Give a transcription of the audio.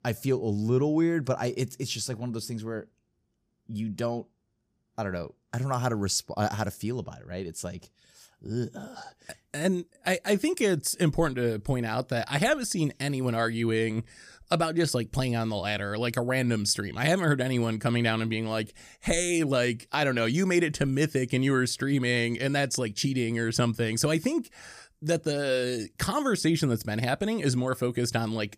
I feel a little weird. But I, it's it's just like one of those things where you don't, I don't know, I don't know how to respond, how to feel about it, right? It's like. Ugh. and I, I think it's important to point out that i haven't seen anyone arguing about just like playing on the ladder like a random stream i haven't heard anyone coming down and being like hey like i don't know you made it to mythic and you were streaming and that's like cheating or something so i think that the conversation that's been happening is more focused on like